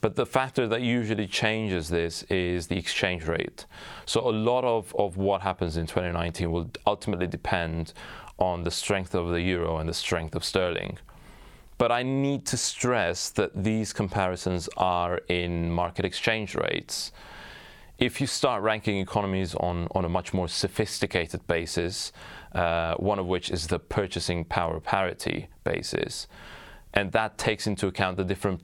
But the factor that usually changes this is the exchange rate. So, a lot of, of what happens in 2019 will ultimately depend on the strength of the euro and the strength of sterling. But I need to stress that these comparisons are in market exchange rates. If you start ranking economies on, on a much more sophisticated basis, uh, one of which is the purchasing power parity basis, and that takes into account the different